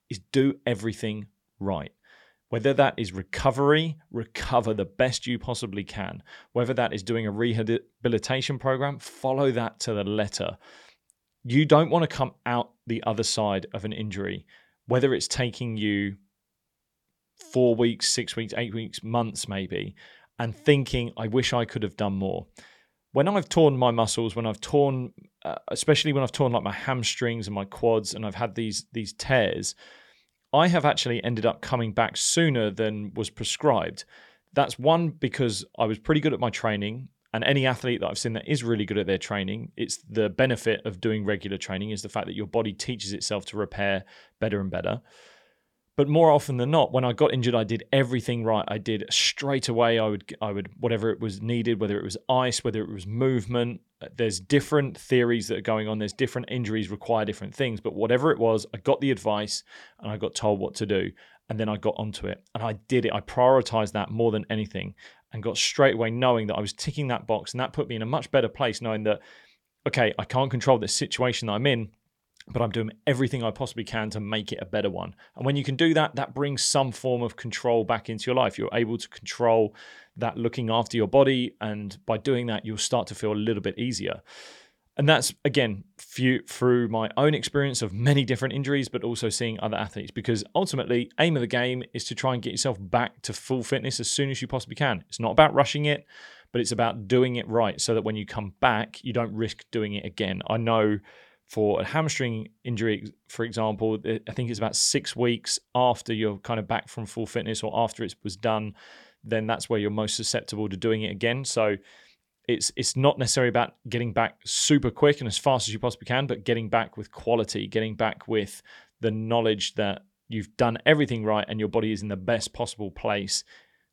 is do everything right. Whether that is recovery, recover the best you possibly can. Whether that is doing a rehabilitation program, follow that to the letter. You don't want to come out the other side of an injury, whether it's taking you four weeks, six weeks, eight weeks, months maybe, and thinking, I wish I could have done more when i've torn my muscles when i've torn uh, especially when i've torn like my hamstrings and my quads and i've had these these tears i have actually ended up coming back sooner than was prescribed that's one because i was pretty good at my training and any athlete that i've seen that is really good at their training it's the benefit of doing regular training is the fact that your body teaches itself to repair better and better but more often than not, when I got injured, I did everything right. I did straight away, I would I would whatever it was needed, whether it was ice, whether it was movement. There's different theories that are going on. There's different injuries require different things. But whatever it was, I got the advice and I got told what to do. And then I got onto it. And I did it. I prioritized that more than anything and got straight away knowing that I was ticking that box. And that put me in a much better place, knowing that, okay, I can't control this situation that I'm in but i'm doing everything i possibly can to make it a better one and when you can do that that brings some form of control back into your life you're able to control that looking after your body and by doing that you'll start to feel a little bit easier and that's again few, through my own experience of many different injuries but also seeing other athletes because ultimately aim of the game is to try and get yourself back to full fitness as soon as you possibly can it's not about rushing it but it's about doing it right so that when you come back you don't risk doing it again i know for a hamstring injury, for example, I think it's about six weeks after you're kind of back from full fitness or after it was done, then that's where you're most susceptible to doing it again. So it's it's not necessarily about getting back super quick and as fast as you possibly can, but getting back with quality, getting back with the knowledge that you've done everything right and your body is in the best possible place